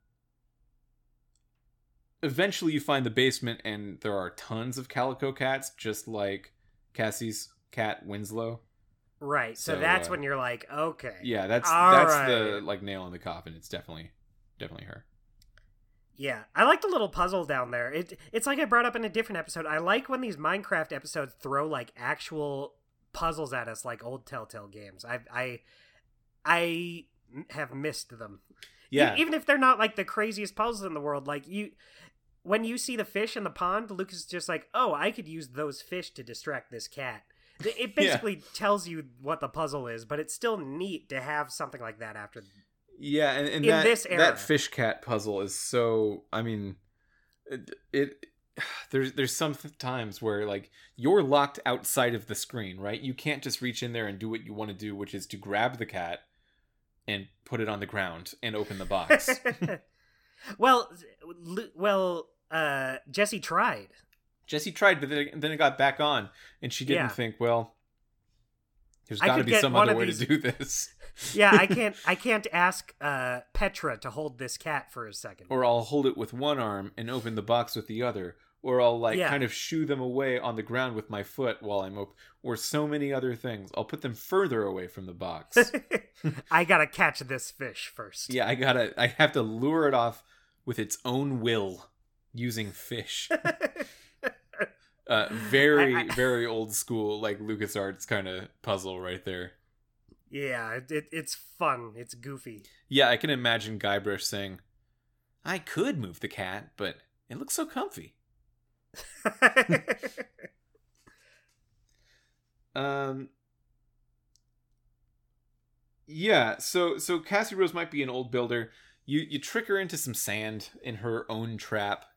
eventually you find the basement and there are tons of calico cats, just like Cassie's cat Winslow. Right. So, so that's uh, when you're like, okay. Yeah, that's All that's right. the like nail in the coffin, it's definitely Definitely her. Yeah, I like the little puzzle down there. It it's like I brought up in a different episode. I like when these Minecraft episodes throw like actual puzzles at us, like old Telltale games. I I, I have missed them. Yeah. Even, even if they're not like the craziest puzzles in the world, like you when you see the fish in the pond, Lucas is just like, oh, I could use those fish to distract this cat. It basically yeah. tells you what the puzzle is, but it's still neat to have something like that after yeah and, and that, this that fish cat puzzle is so i mean it. it there's, there's some times where like you're locked outside of the screen right you can't just reach in there and do what you want to do which is to grab the cat and put it on the ground and open the box well well uh jesse tried jesse tried but then it got back on and she didn't yeah. think well there's got to be some other way these... to do this yeah i can't i can't ask uh, petra to hold this cat for a second or i'll hold it with one arm and open the box with the other or i'll like yeah. kind of shoo them away on the ground with my foot while i'm op- or so many other things i'll put them further away from the box i gotta catch this fish first yeah i gotta i have to lure it off with its own will using fish uh, very very old school like lucasarts kind of puzzle right there yeah, it, it it's fun. It's goofy. Yeah, I can imagine Guybrush saying, "I could move the cat, but it looks so comfy." um, yeah, so so Cassie Rose might be an old builder. You you trick her into some sand in her own trap,